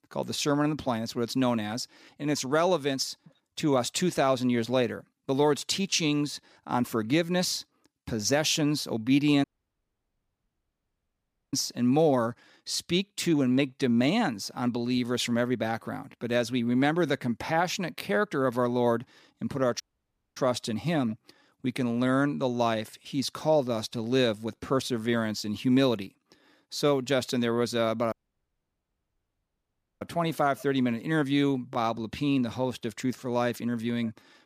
called the Sermon on the Plain. That's what it's known as, and its relevance to us 2,000 years later. The Lord's teachings on forgiveness, possessions, obedience, and more speak to and make demands on believers from every background. But as we remember the compassionate character of our Lord and put our trust in Him, we can learn the life He's called us to live with perseverance and humility. So, Justin, there was a, about a 25, 30 minute interview. Bob Lapine, the host of Truth for Life, interviewing